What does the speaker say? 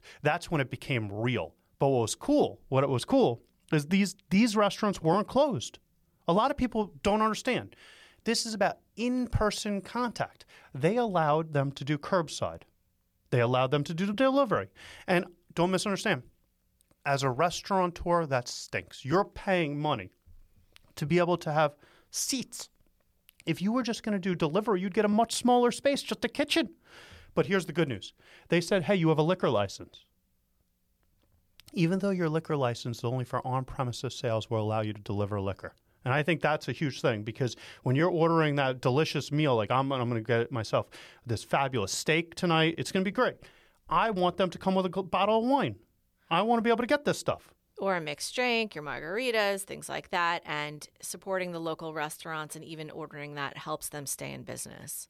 that's when it became real but what was cool what it was cool is these, these restaurants weren't closed a lot of people don't understand this is about in person contact they allowed them to do curbside they allowed them to do the delivery and don't misunderstand as a restaurateur that stinks you're paying money to be able to have seats if you were just going to do delivery, you'd get a much smaller space, just the kitchen. But here's the good news they said, hey, you have a liquor license. Even though your liquor license is only for on premises sales, will allow you to deliver liquor. And I think that's a huge thing because when you're ordering that delicious meal, like I'm, I'm going to get myself this fabulous steak tonight, it's going to be great. I want them to come with a bottle of wine. I want to be able to get this stuff. Or a mixed drink, your margaritas, things like that. And supporting the local restaurants and even ordering that helps them stay in business.